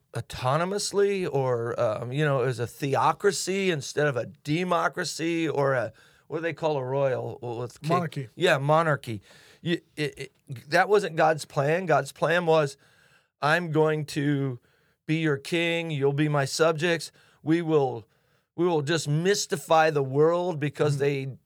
autonomously or um, you know, as a theocracy instead of a democracy or a what do they call a royal well, it's monarchy? Yeah, monarchy. It, it, it, that wasn't God's plan. God's plan was, I'm going to be your king. You'll be my subjects. We will, we will just mystify the world because mm-hmm. they,